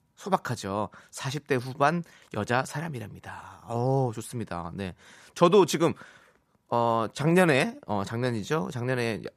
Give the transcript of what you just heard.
소박하죠. 40대 후반 여자 사람이랍니다. 어, 좋습니다. 네. 저도 지금, 어, 작년에, 어, 작년이죠. 작년에